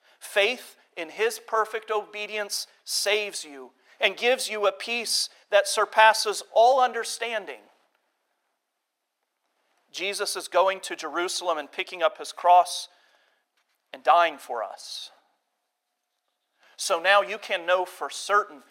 Faith in his perfect obedience saves you and gives you a peace that surpasses all understanding. Jesus is going to Jerusalem and picking up his cross and dying for us. So now you can know for certain